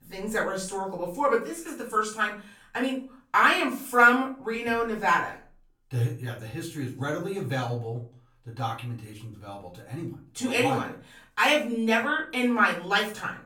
things that were historical before but this is the first time i mean i am from reno nevada the, yeah, the history is readily available. The documentation is available to anyone. To anyone. Why. I have never in my lifetime,